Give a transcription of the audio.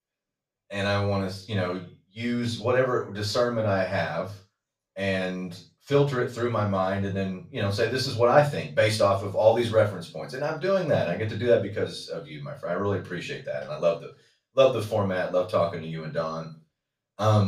and I want to, you know, use whatever discernment I have and filter it through my mind and then, you know, say this is what I think based off of all these reference points. And I'm doing that. I get to do that because of you, my friend. I really appreciate that and I love the love the format. Love talking to you and Don.